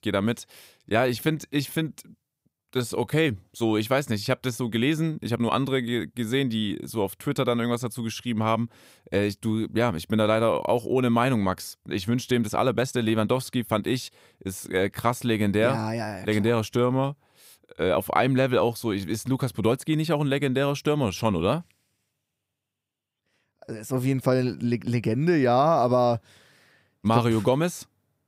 gehe damit. Ja, ich finde, ich finde das okay, so ich weiß nicht. Ich habe das so gelesen. Ich habe nur andere ge- gesehen, die so auf Twitter dann irgendwas dazu geschrieben haben. Äh, ich, du, ja, ich bin da leider auch ohne Meinung, Max. Ich wünsche dem das allerbeste. Lewandowski fand ich ist äh, krass legendär, ja, ja, ja, legendärer klar. Stürmer äh, auf einem Level auch so. Ist Lukas Podolski nicht auch ein legendärer Stürmer schon oder? Also ist auf jeden Fall Le- Legende, ja, aber Mario ob, Gomez.